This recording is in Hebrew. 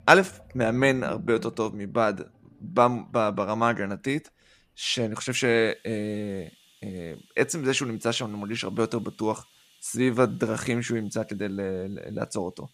א', מאמן הרבה יותר טוב מבעד ברמה ההגנתית, שאני חושב ש... אה, Uh, עצם זה שהוא נמצא שם, אני מרגיש הרבה יותר בטוח סביב הדרכים שהוא ימצא כדי ל- ל- לעצור אותו,